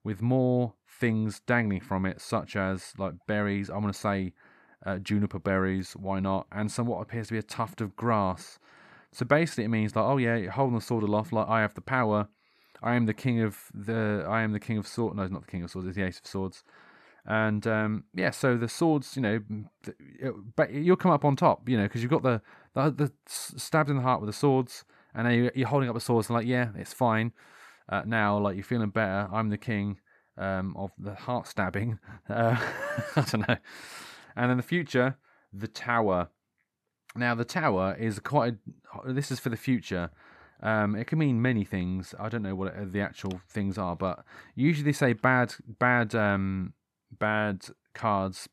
With more things dangling from it, such as like berries. I'm gonna say uh, juniper berries. Why not? And somewhat appears to be a tuft of grass. So basically, it means like, oh yeah, you're holding the sword aloft. Like I have the power. I am the king of the. I am the king of swords. No, it's not the king of swords. It's the ace of swords. And um, yeah, so the swords. You know, it, it, it, it, you'll come up on top. You know, because you've got the the, the stabbed in the heart with the swords, and then you're, you're holding up the swords so like, yeah, it's fine. Uh, now, like, you're feeling better. I'm the king um, of the heart-stabbing. Uh, I don't know. And in the future, the tower. Now, the tower is quite... A, this is for the future. Um, it can mean many things. I don't know what the actual things are, but usually they say bad bad, um, bad cards